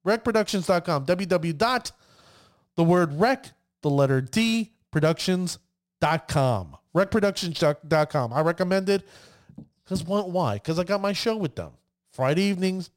recproductions.com W.W. Dot. The word wreck. The letter D. Productions.com. Wreckproductions.com. I recommend it. Cause what? Why? Cause I got my show with them. Friday evenings,